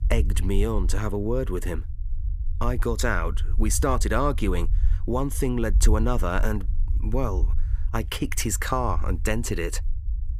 egged me on to have a word with him. I got out, we started arguing, one thing led to another, and, well, I kicked his car and dented it.